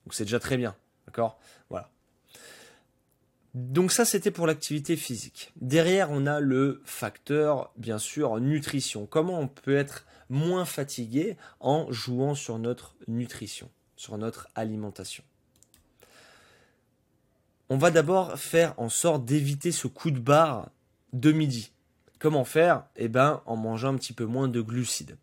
Donc, c'est déjà très bien. D'accord Voilà. Donc, ça, c'était pour l'activité physique. Derrière, on a le facteur, bien sûr, nutrition. Comment on peut être moins fatigué en jouant sur notre nutrition, sur notre alimentation on va d'abord faire en sorte d'éviter ce coup de barre de midi. Comment faire Eh ben, en mangeant un petit peu moins de glucides,